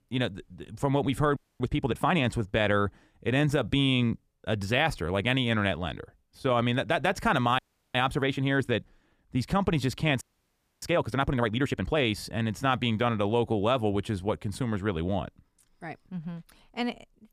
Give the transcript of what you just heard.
you know th- th- from what we've heard with people that finance with better it ends up being a disaster like any internet lender so i mean that, that that's kind of my observation here is that these companies just can't scale because they're not putting the right leadership in place and it's not being done at a local level which is what consumers really want Right, Mm-hmm. and